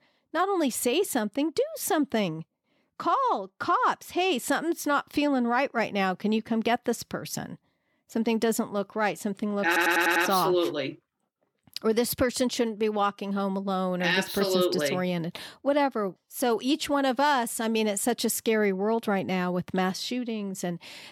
not only say something, do something. Call cops. Hey, something's not feeling right right now. Can you come get this person? Something doesn't look right. Something looks Absolutely. off. Absolutely. Or this person shouldn't be walking home alone or absolutely. this person's disoriented, whatever. So each one of us, I mean, it's such a scary world right now with mass shootings and